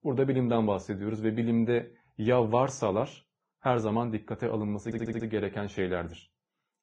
Burada bilimden bahsediyoruz ve bilimde ya varsalar her zaman dikkate alınması gereken şeylerdir.